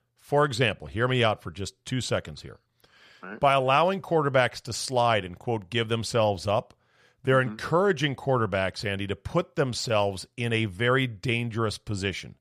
for example hear me out for just two seconds here All right. by allowing quarterbacks to slide and quote give themselves up they're mm-hmm. encouraging quarterbacks andy to put themselves in a very dangerous position